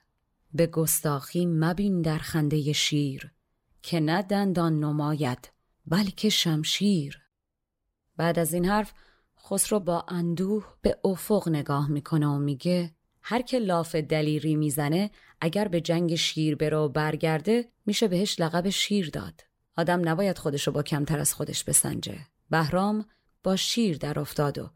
به گستاخی مبین در خنده شیر که نه دندان نماید بلکه شمشیر بعد از این حرف خسرو با اندوه به افق نگاه میکنه و میگه هر که لاف دلیری میزنه اگر به جنگ شیر برو برگرده میشه بهش لقب شیر داد آدم نباید خودشو با کمتر از خودش بسنجه بهرام با شیر در افتاد و